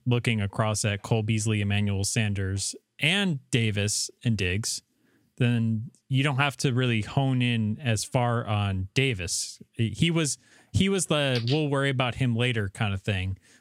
looking across at cole beasley emmanuel sanders and davis and diggs then you don't have to really hone in as far on davis he was he was the we'll worry about him later kind of thing